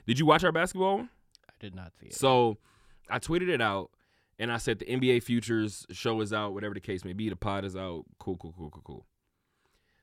did you watch our basketball? One? I did not see it. So I tweeted it out, and I said the NBA futures show is out. Whatever the case may be, the pod is out. Cool, cool, cool, cool, cool.